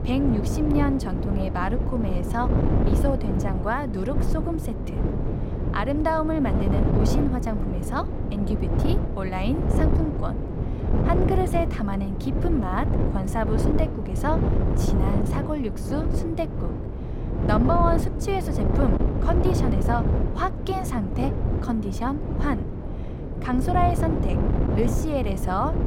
160년 전통의 마르코메에서 미소 된장과 누룩소금 세트. 아름다움을 만드는 우신 화장품에서 엔듀뷰티 온라인 상품권. 한 그릇에 담아낸 깊은 맛 권사부 순대국에서 진한 사골 육수 순대국. 넘버원 수취 회수 제품 컨디션에서 확깬 상태 컨디션 환. 강소라의 선택 르시엘에서